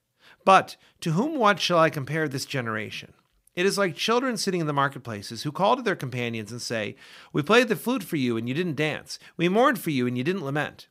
But to whom what shall I compare this generation? It is like children sitting in the marketplaces who call to their companions and say, We played the flute for you, and you didn't dance. We mourned for you, and you didn't lament.